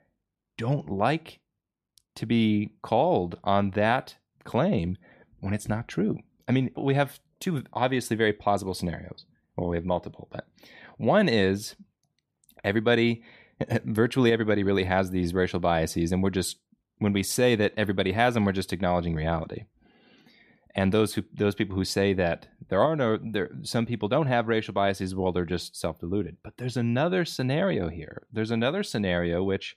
don't like to be called on that claim. When it's not true. I mean, we have two obviously very plausible scenarios. Well, we have multiple, but one is everybody, virtually everybody, really has these racial biases, and we're just when we say that everybody has them, we're just acknowledging reality. And those who those people who say that there are no there, some people don't have racial biases. Well, they're just self deluded. But there's another scenario here. There's another scenario which